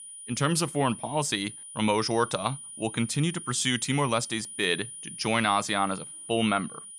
In terms of foreign policy, Ramo Horta will continue to pursue Timor Leste's bid to join ASEAN as a full member,